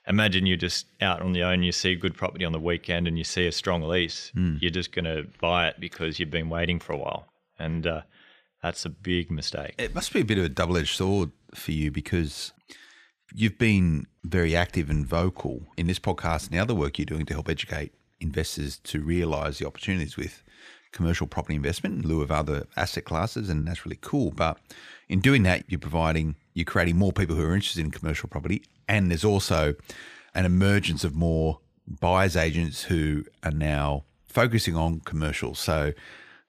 Imagine you're just out on the own, you see a good property on the weekend and you see a strong lease. Mm. You're just gonna buy it because you've been waiting for a while. And uh, that's a big mistake. It must be a bit of a double-edged sword for you because you've been very active and vocal in this podcast and the other work you're doing to help educate investors to realize the opportunities with commercial property investment in lieu of other asset classes and that's really cool but in doing that you're providing you're creating more people who are interested in commercial property and there's also an emergence of more buyers agents who are now focusing on commercial so